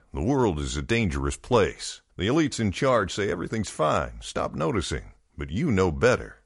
the world is a dangerous place the elites in charge say everything's fine stop noticing but you know better